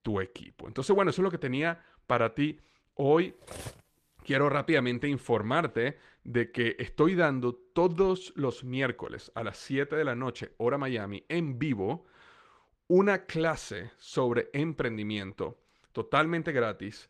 tu equipo. Entonces, bueno, eso es lo que tenía para ti hoy. Quiero rápidamente informarte de que estoy dando todos los miércoles a las 7 de la noche, hora Miami, en vivo, una clase sobre emprendimiento totalmente gratis